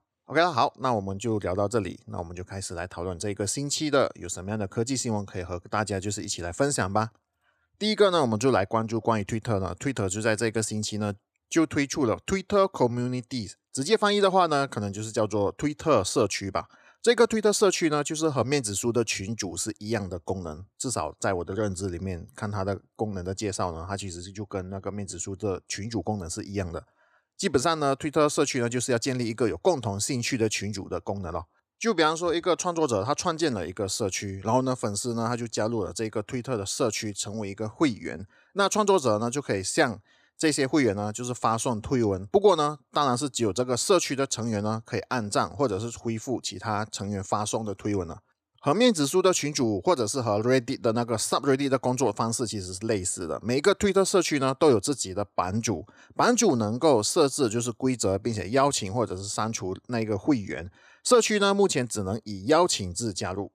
。OK，了，好，那我们就聊到这里。那我们就开始来讨论这个星期的有什么样的科技新闻可以和大家就是一起来分享吧。第一个呢，我们就来关注关于 Twitter 呢 Twitter 就在这个星期呢，就推出了 Twitter Communities。直接翻译的话呢，可能就是叫做 Twitter 社区吧。这个推特社区呢，就是和面子书的群主是一样的功能，至少在我的认知里面，看它的功能的介绍呢，它其实就跟那个面子书的群主功能是一样的。基本上呢，推特社区呢，就是要建立一个有共同兴趣的群主的功能了。就比方说，一个创作者他创建了一个社区，然后呢，粉丝呢他就加入了这个推特的社区，成为一个会员。那创作者呢就可以向这些会员呢，就是发送推文。不过呢，当然是只有这个社区的成员呢，可以按赞或者是恢复其他成员发送的推文了。和面子书的群主，或者是和 Reddit 的那个 subreddit 的工作方式其实是类似的。每个推特社区呢，都有自己的版主，版主能够设置就是规则，并且邀请或者是删除那个会员。社区呢，目前只能以邀请制加入。